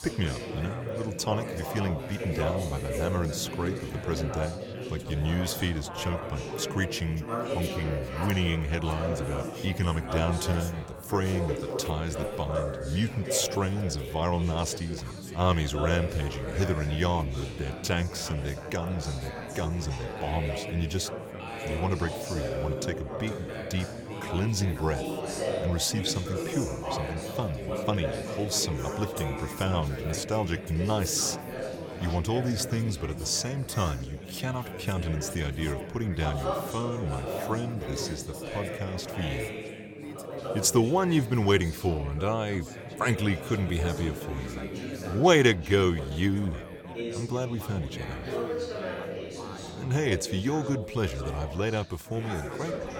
pick me up, you know, a little tonic if you're feeling beaten down by the hammer and scrape of the present day, like your news feed is choked by screeching, honking, whinnying headlines about economic downturn, the fraying of the ties that bind, mutant strains of viral nasties, and armies rampaging hither and yon with their tanks and their guns and their guns and their bombs and you just you want to break free you want to take a big deep cleansing breath and receive something pure something fun funny wholesome uplifting profound nostalgic nice you want all these things but at the same time you cannot countenance the idea of putting down your phone my friend this is the podcast for you it's the one you've been waiting for and i frankly couldn't be happier for you way to go you i'm glad we found each other and hey, it's for your good pleasure that I've laid out before me a great